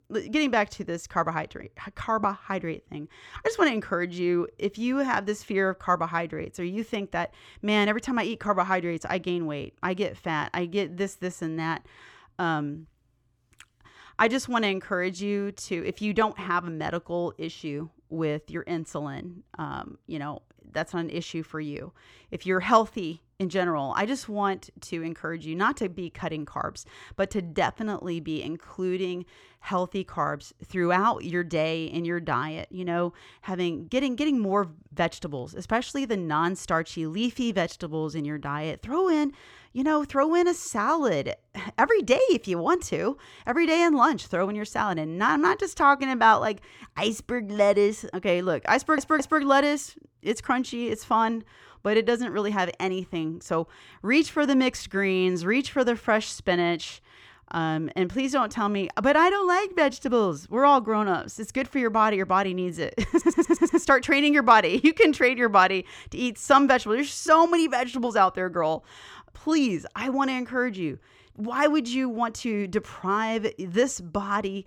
getting back to this carbohydrate carbohydrate thing. I just want to encourage you if you have this fear of carbohydrates, or you think that man every time I eat carbohydrates I gain weight, I get fat, I get this this and that. Um, I just want to encourage you to if you don't have a medical issue with your insulin, um, you know. That's not an issue for you. If you're healthy in general, I just want to encourage you not to be cutting carbs, but to definitely be including healthy carbs throughout your day in your diet. You know, having getting getting more vegetables, especially the non-starchy leafy vegetables in your diet. Throw in, you know, throw in a salad every day if you want to. Every day in lunch, throw in your salad, and I'm not just talking about like iceberg lettuce. Okay, look, iceberg lettuce it's crunchy it's fun but it doesn't really have anything so reach for the mixed greens reach for the fresh spinach um, and please don't tell me but i don't like vegetables we're all grown ups it's good for your body your body needs it start training your body you can train your body to eat some vegetables there's so many vegetables out there girl please i want to encourage you why would you want to deprive this body